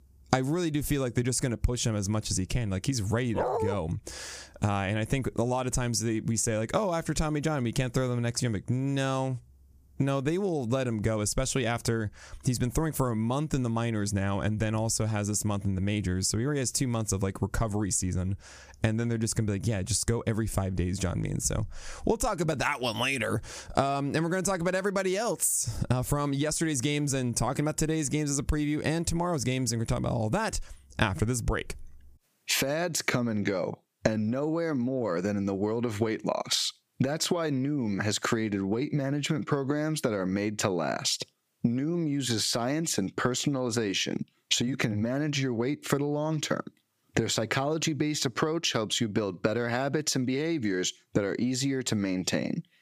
I really do feel like they're just going to push him as much as he can. Like he's ready to go. Uh, and I think a lot of times they, we say, like, oh, after Tommy John, we can't throw them the next year. I'm like, no, no, they will let him go, especially after he's been throwing for a month in the minors now and then also has this month in the majors. So he already has two months of like recovery season. And then they're just going to be like, yeah, just go every five days, John Means. So we'll talk about that one later. Um, and we're going to talk about everybody else uh, from yesterday's games and talking about today's games as a preview and tomorrow's games. And we're talking about all that after this break. Fads come and go, and nowhere more than in the world of weight loss. That's why Noom has created weight management programs that are made to last. Noom uses science and personalization so you can manage your weight for the long term. Their psychology based approach helps you build better habits and behaviors that are easier to maintain.